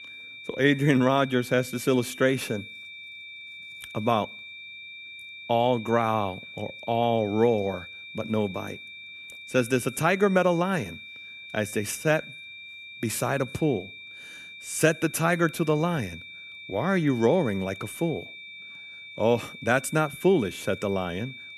So Adrian Rogers has this illustration about all growl or all roar, but no bite. It says there's a tiger met a lion as they sat beside a pool. Set the tiger to the lion, why are you roaring like a fool? Oh, that's not foolish, said the lion,